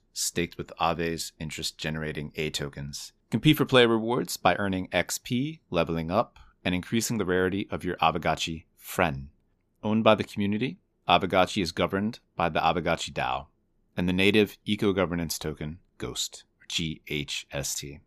staked with aves interest generating a tokens. Compete for play rewards by earning xp, leveling up and increasing the rarity of your Avagachi friend. Owned by the community, Avagachi is governed by the Avagachi DAO and the native eco-governance token Ghost, GHST.